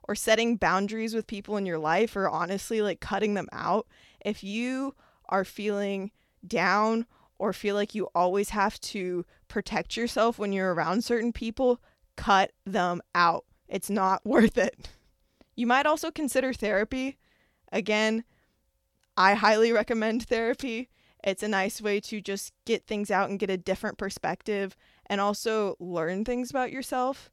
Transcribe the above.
or setting boundaries with people in your life or honestly, like cutting them out. If you are feeling down or feel like you always have to protect yourself when you're around certain people, cut them out. It's not worth it. You might also consider therapy. Again, I highly recommend therapy. It's a nice way to just get things out and get a different perspective and also learn things about yourself.